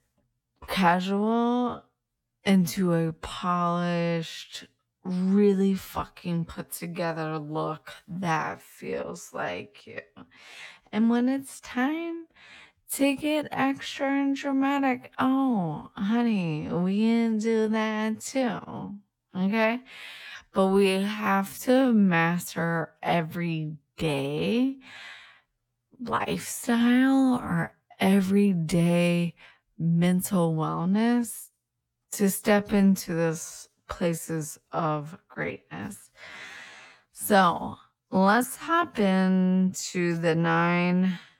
casual into a polished, really fucking put-together look that feels like you. And when it's time to get extra and dramatic, oh honey, we can do that too. Okay. But we have to master our everyday lifestyle, our everyday mental wellness to step into those places of greatness. So let's hop into the nine